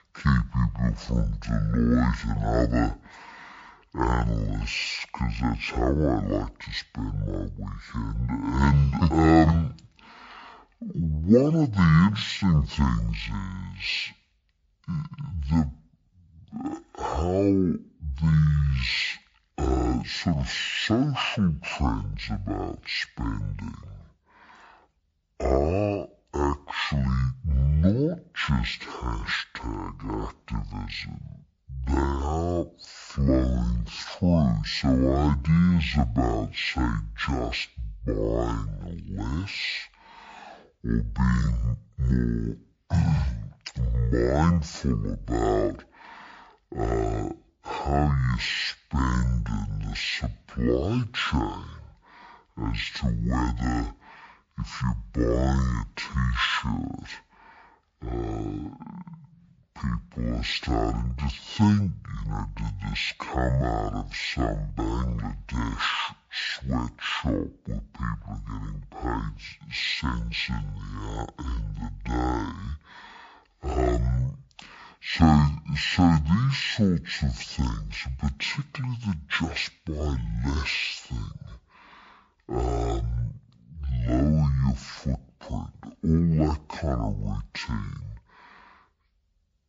key people from Deloitte and other analysts, because that's how I like to spend my weekend. And um, one of the interesting things is the how these uh, sort of social trends about spending are actually not just hashtag activism; they are flowing through. So ideas about, say, just buying less. Or being more mindful about uh, how you spend in the supply chain, as to whether if you're buying a T-shirt, uh, people are starting to think, you know, did this come out of some Bangladesh sweatshop where people are getting paid cents in the in the day? Um, so, so these sorts of things, particularly the just buy less thing, um, lower your footprint, all that kind of routine.